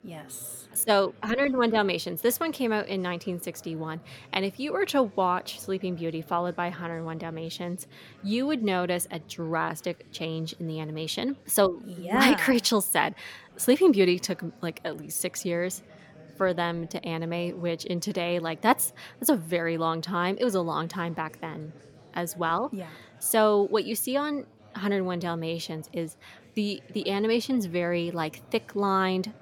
yes so 101 dalmatians this one came out in 1961 and if you were to watch sleeping beauty followed by 101 dalmatians you would notice a drastic change in the animation so yeah. like rachel said sleeping beauty took like at least six years for them to animate which in today like that's that's a very long time it was a long time back then as well yeah so what you see on 101 dalmatians is the the animation's very like thick lined